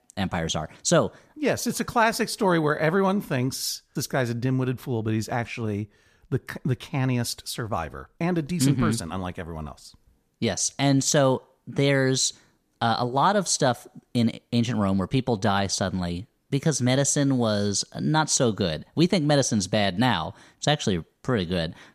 empires are. So yes it's a classic story where everyone thinks this guy's a dim-witted fool but he's actually the, the canniest survivor and a decent mm-hmm. person unlike everyone else yes and so there's uh, a lot of stuff in ancient rome where people die suddenly because medicine was not so good we think medicine's bad now it's actually pretty good